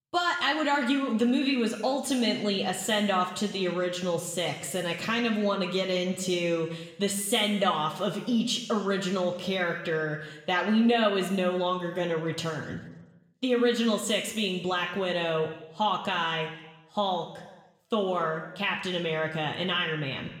But I would argue the movie was ultimately a send-off to the original 6 and I kind of want to get into the send-off of each original character that we know is no longer going to return. The original 6 being Black Widow, Hawkeye, Hulk, Thor, Captain America and Iron Man.